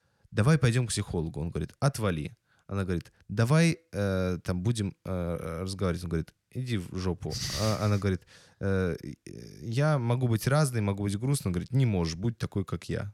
Давай пойдем к психологу, он говорит, отвали. Она говорит, давай э, там будем э, разговаривать, он говорит... Иди в жопу. А, она говорит, э, я могу быть разной, могу быть грустной, говорит, не можешь быть такой, как я,